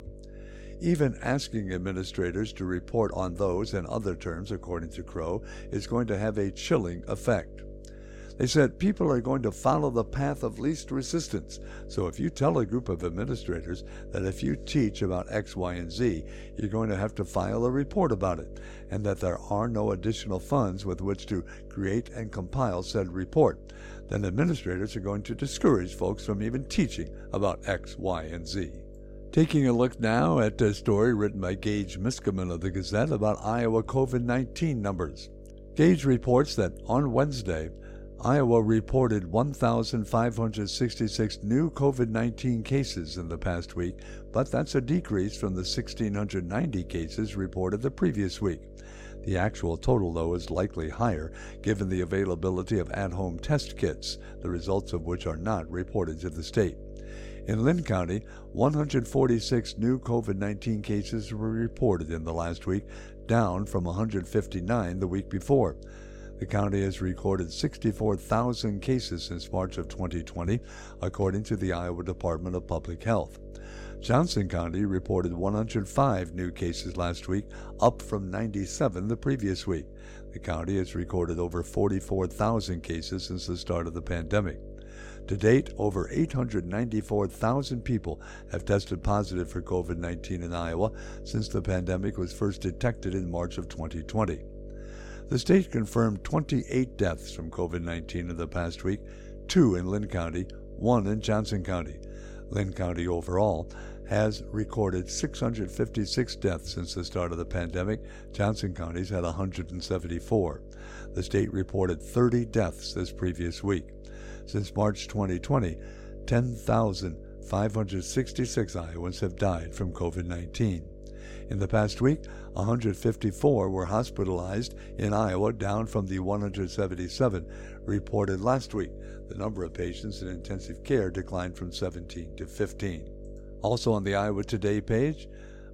Even asking administrators to report on those and other terms, according to Crow, is going to have a chilling effect. They said people are going to follow the path of least resistance. So if you tell a group of administrators that if you teach about X, Y, and Z, you're going to have to file a report about it, and that there are no additional funds with which to create and compile said report then administrators are going to discourage folks from even teaching about X, Y and Z. Taking a look now at a story written by Gage Miskeman of the Gazette about Iowa COVID-19 numbers. Gage reports that on Wednesday, Iowa reported 1,566 new COVID-19 cases in the past week, but that's a decrease from the 1,690 cases reported the previous week. The actual total though is likely higher given the availability of at-home test kits, the results of which are not reported to the state. In Lynn County, 146 new COVID-19 cases were reported in the last week, down from 159 the week before. The county has recorded 64,000 cases since March of 2020, according to the Iowa Department of Public Health. Johnson County reported 105 new cases last week, up from 97 the previous week. The county has recorded over 44,000 cases since the start of the pandemic. To date, over 894,000 people have tested positive for COVID-19 in Iowa since the pandemic was first detected in March of 2020. The state confirmed 28 deaths from COVID-19 in the past week, two in Linn County, one in Johnson County. Lynn County overall has recorded 656 deaths since the start of the pandemic. Johnson counties had 174. The state reported 30 deaths this previous week. Since March 2020, 10,566 Iowans have died from COVID-19. In the past week, 154 were hospitalized in Iowa, down from the 177 reported last week the number of patients in intensive care declined from 17 to 15 also on the iowa today page